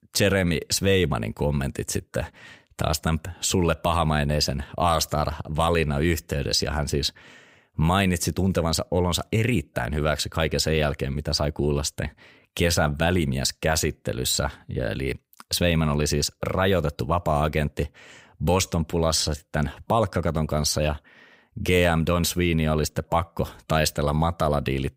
Jeremy Sveimanin kommentit sitten taas tämän sulle pahamaineisen aastar valinnan yhteydessä ja hän siis mainitsi tuntevansa olonsa erittäin hyväksi kaiken sen jälkeen, mitä sai kuulla sitten kesän välimieskäsittelyssä. käsittelyssä. eli Sveiman oli siis rajoitettu vapaa-agentti, Boston pulassa sitten palkkakaton kanssa ja GM Don Sweeney oli sitten pakko taistella matala diili